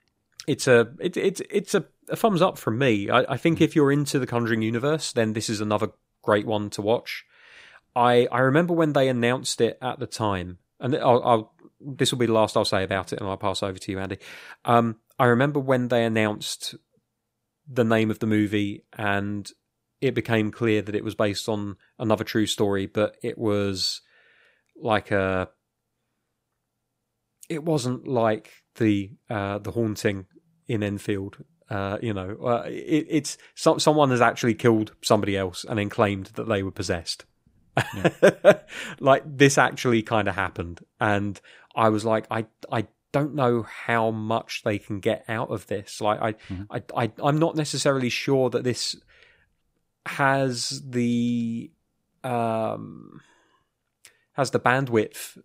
it's a it, it, it's it's a, a thumbs up from me. I, I think mm-hmm. if you're into the Conjuring universe, then this is another great one to watch. I I remember when they announced it at the time, and I'll, I'll, this will be the last I'll say about it, and I'll pass over to you, Andy. Um, I remember when they announced the name of the movie and it became clear that it was based on another true story but it was like a it wasn't like the uh the haunting in enfield uh you know uh, it, it's so, someone has actually killed somebody else and then claimed that they were possessed yeah. like this actually kind of happened and i was like i i don't know how much they can get out of this like i mm-hmm. I, I i'm not necessarily sure that this has the um, has the bandwidth uh,